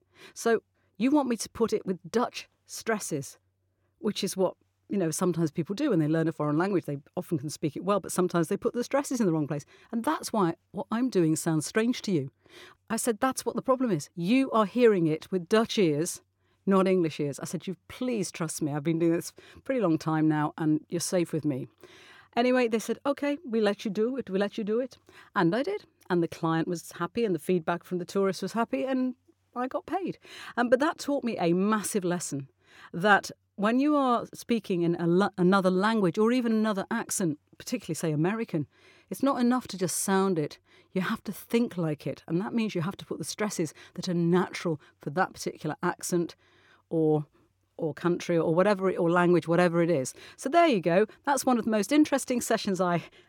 So you want me to put it with Dutch stresses, which is what you know sometimes people do when they learn a foreign language they often can speak it well but sometimes they put the stresses in the wrong place and that's why what i'm doing sounds strange to you i said that's what the problem is you are hearing it with dutch ears not english ears i said you please trust me i've been doing this for a pretty long time now and you're safe with me anyway they said okay we let you do it we let you do it and i did and the client was happy and the feedback from the tourist was happy and i got paid but that taught me a massive lesson that when you are speaking in a lo- another language, or even another accent, particularly say American, it's not enough to just sound it. You have to think like it, and that means you have to put the stresses that are natural for that particular accent or, or country or whatever or language, whatever it is. So there you go. That's one of the most interesting sessions I,